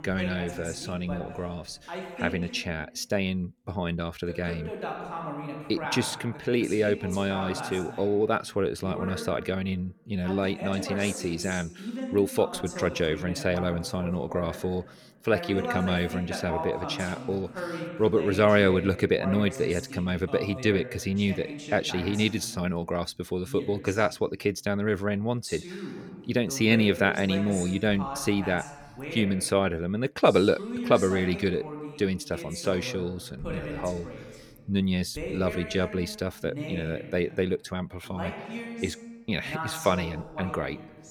going over signing autographs having a chat staying behind after the game it just completely opened my eyes to oh that's what it was like when I started going in you know late nineteen eighties and Rule Fox would trudge over and say hello and sign an autograph or Flecky would come over and just have a bit of a chat or Robert Rosario would look a bit annoyed that he had to come over but he'd do it because he knew that actually he needed to sign autographs before the football because that's what the kids down the river end wanted you don't see any of that anymore you don't see that human side of them and the club are look the club are really good at doing stuff on socials and you know the whole nunya's lovely jubbly stuff that you know that they, they look to amplify is you know is funny and, and great